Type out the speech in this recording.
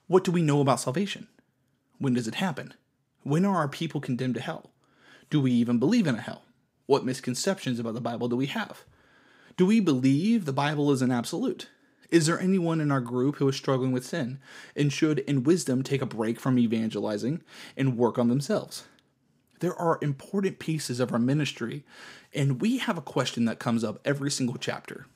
what do we know about salvation when does it happen when are our people condemned to hell do we even believe in a hell? What misconceptions about the Bible do we have? Do we believe the Bible is an absolute? Is there anyone in our group who is struggling with sin and should, in wisdom, take a break from evangelizing and work on themselves? There are important pieces of our ministry, and we have a question that comes up every single chapter